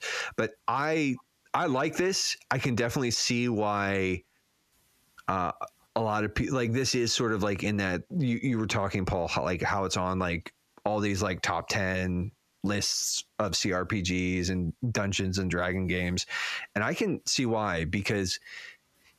but I, I like this. I can definitely see why, uh, a lot of people like this is sort of like in that you, you were talking Paul, how, like how it's on like all these like top 10 lists of CRPGs and dungeons and dragon games. And I can see why, because